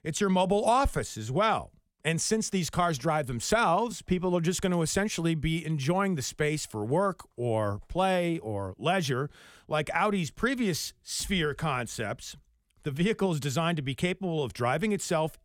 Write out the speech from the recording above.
It's your mobile office as well. And since these cars drive themselves, people are just going to essentially be enjoying the space for work or play or leisure. Like Audi's previous Sphere concepts, the vehicle is designed to be capable of driving itself